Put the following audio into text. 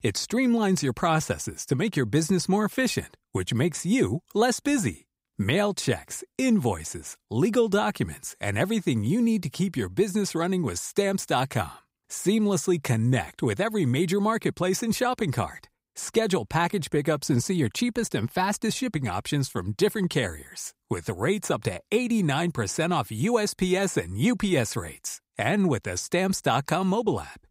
It streamlines your processes to make your business more efficient, which makes you less busy. Mail checks, invoices, legal documents, and everything you need to keep your business running with Stamps.com. Seamlessly connect with every major marketplace and shopping cart. Schedule package pickups and see your cheapest and fastest shipping options from different carriers. With rates up to 89% off USPS and UPS rates. And with the Stamps.com mobile app,